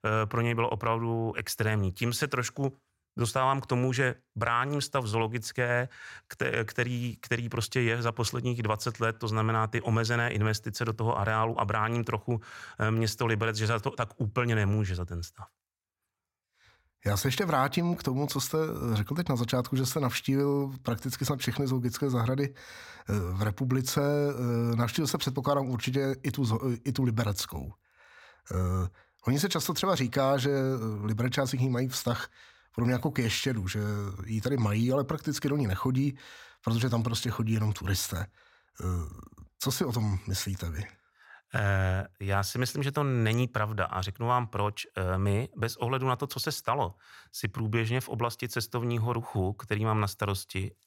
pro něj bylo opravdu extrémní. Tím se trošku Dostávám k tomu, že bráním stav zoologické, který, který prostě je za posledních 20 let, to znamená ty omezené investice do toho areálu a bráním trochu město Liberec, že za to tak úplně nemůže za ten stav. Já se ještě vrátím k tomu, co jste řekl teď na začátku, že jste navštívil prakticky snad všechny zoologické zahrady v republice. Navštívil se předpokládám, určitě i tu, i tu libereckou. Oni se často třeba říká, že liberečáci k ní mají vztah pro mě jako k ještědu, že ji tady mají, ale prakticky do ní nechodí, protože tam prostě chodí jenom turisté. Co si o tom myslíte vy? E, já si myslím, že to není pravda a řeknu vám, proč e, my, bez ohledu na to, co se stalo, si průběžně v oblasti cestovního ruchu, který mám na starosti,